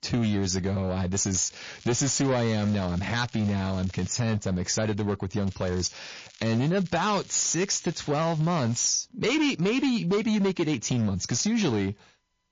two years ago. I this is this is who I am now. I'm happy now. I'm content. I'm excited to work with young players. And in about six to twelve months, maybe maybe maybe you make it eighteen months because usually